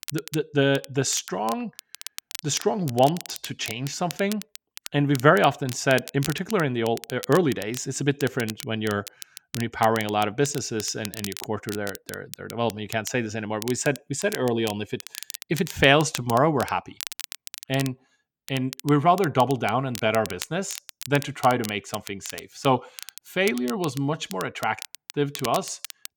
the, the, the, the, strong, the strong want to change something and we very often said in particular in the old, early days it's a bit different when you're, when you're powering a lot of businesses and, and you quarter their, their, their development you can't say this anymore But we said, we said early on if it, if it fails tomorrow we're happy and, and we'd rather double down and bet our business than to try to make something safe, so failure was much more attractive to us